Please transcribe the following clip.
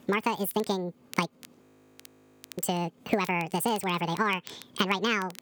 Martha is thinking, like, down to whoever this is, wherever they are. And right now,